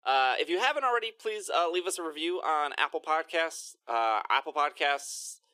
Uh if you haven't already, please uh leave us a review on Apple Podcasts. Uh Apple Podcasts